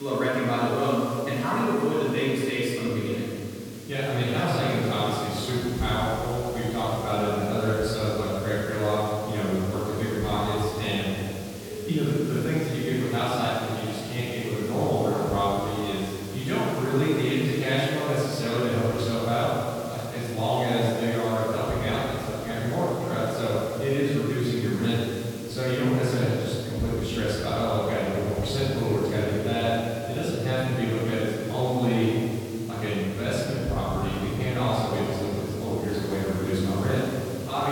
are renting by the room? And how do you avoid the big mistakes from the beginning? Yeah, I mean, house hacking is obviously super powerful. We've talked about it in other episodes, like Craig Kirlop, you know, who worked at Bigger Pockets, and you know, the, the things that you get with house hacking that you just can't get with a normal rental property is you don't really need it to cash flow necessarily to help yourself out. Like, as long as they are helping out, it's helping out your mortgage, right? So, it is reducing your rent. So, you don't necessarily have to just completely stress about, oh, it's got to hit the 1% rule or it's got to hit that. It doesn't have to be looked at as only like an investment property. It can also be just looked at as, oh, well, here's a way to reduce my rent.